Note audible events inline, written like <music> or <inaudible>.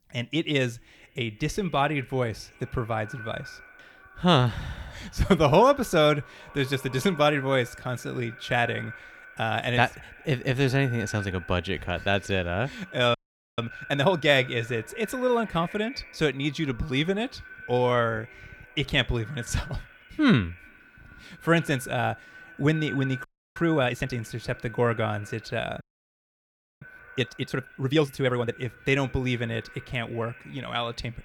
And it is a disembodied voice that provides advice. Huh. So the whole episode, there's just a disembodied voice constantly chatting. Uh, and it's, that, if, if there's anything that sounds like a budget cut, that's it, huh? <laughs> um, and the whole gag is it's it's a little unconfident, so it needs you to believe in it, or it can't believe in itself. Hmm. For instance, uh, when the when the crew uh, is sent to intercept the Gorgons, it uh, it it sort of reveals to everyone that if they don't believe in it, it can't work. You know, a Tinker